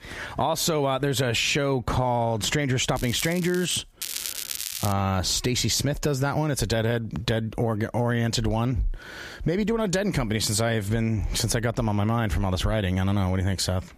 also uh, there's a show called Strangers Stopping Strangers uh, Stacy Smith does that one it's a deadhead dead org- oriented one maybe doing a dead and company since I've been since I got them on my mind from all this writing. I don't know what do you think Seth.